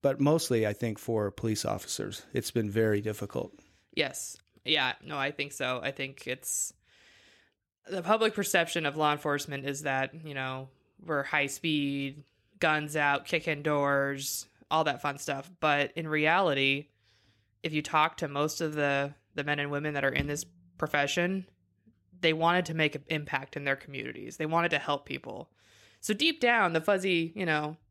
but mostly I think for police officers. It's been very difficult. Yes. Yeah, no, I think so. I think it's the public perception of law enforcement is that you know we're high speed guns out kick in doors all that fun stuff but in reality if you talk to most of the the men and women that are in this profession they wanted to make an impact in their communities they wanted to help people so deep down the fuzzy you know